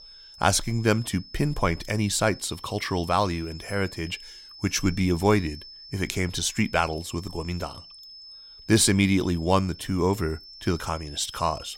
asking them to pinpoint any sites of cultural value and heritage which would be avoided if it came to street battles with the Guomindang. This immediately won the two over to the communist cause.